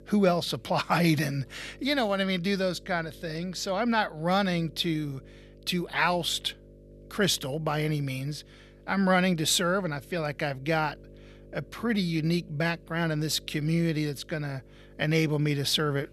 who else applied and you know what I mean do those kind of things so I'm not running to to oust Crystal by any means, I'm running to serve, and I feel like I've got a pretty unique background in this community that's going to enable me to serve it